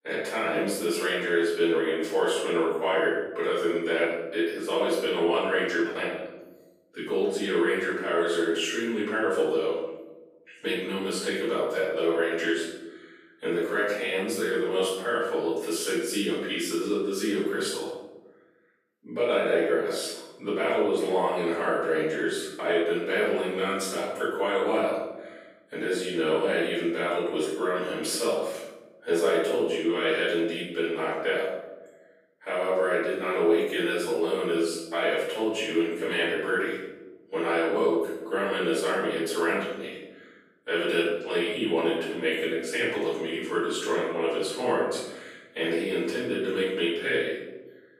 At times, this Ranger has been reinforced when required, but other than that, it has always been a one Ranger planet. The Gold Zeo Ranger powers are extremely powerful, though. Make no mistake about that, though, Rangers. In the correct hands, they are the most powerful of the Sig Zeo pieces of the Zeo Crystal. But I digress. The battle was long and hard, Rangers. I had been battling non-stop for quite a while. And as you know, I had even battled with Grum himself. As I told you, I had indeed been knocked out. However, I did not awaken as alone as I have told you in Commander Birdie. When I awoke, Grum and his army had surrounded me. Evidently he wanted to make an example of me for destroying one of his horns, and he intended to make me pay.